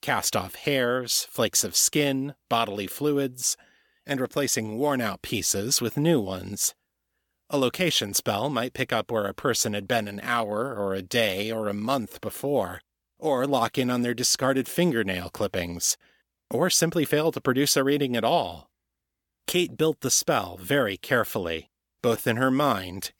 cast off hairs flakes of skin bodily fluids and replacing worn out pieces with new ones a location spell might pick up where a person had been an hour or a day or a month before or lock in on their discarded fingernail clippings or simply fail to produce a reading at all kate built the spell very carefully both in her mind